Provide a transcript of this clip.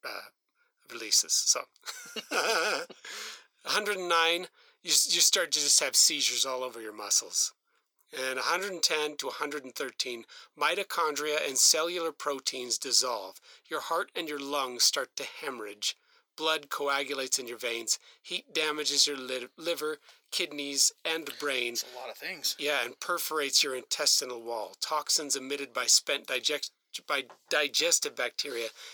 uh, releases. so 109, you, you start to just have seizures all over your muscles and 110 to 113 mitochondria and cellular proteins dissolve your heart and your lungs start to hemorrhage blood coagulates in your veins heat damages your li- liver kidneys and brain that's a lot of things yeah and perforates your intestinal wall toxins emitted by spent digest- by digestive bacteria